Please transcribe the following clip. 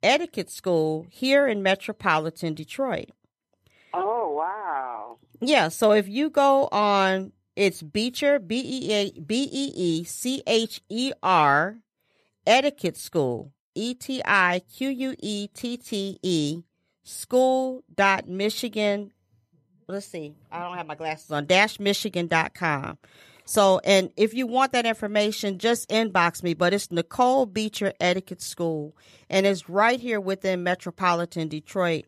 etiquette school here in Metropolitan Detroit. Oh, wow. Yeah. So if you go on, it's Beecher, beecher Etiquette School, E T I Q U E T T E, school. Michigan, let's see, I don't have my glasses on, dash Michigan.com. So, and if you want that information, just inbox me, but it's Nicole Beecher Etiquette School, and it's right here within Metropolitan Detroit.